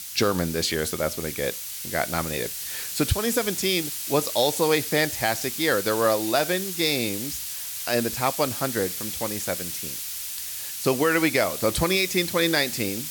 german this year so that's when it get got nominated so 2017 was also a fantastic year there were 11 games in the top 100 from 2017 so where do we go so 2018 2019